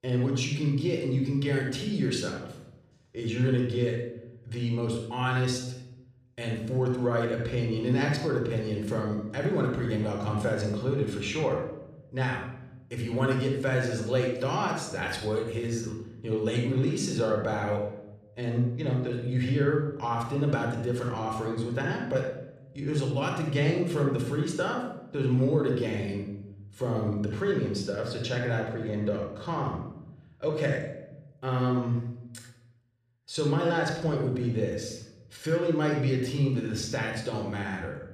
And what you can get and you can guarantee yourself is you're going to get the most honest and forthright opinion, an expert opinion from everyone at pregame.com, Fez included, for sure. Now, if you want to get Fez's late thoughts, that's what his you know late releases are about, and you know there's, you hear often about the different offerings with that. But you, there's a lot to gain from the free stuff. There's more to gain from the premium stuff. So check it out pregame.com. Okay, um, so my last point would be this: Philly might be a team that the stats don't matter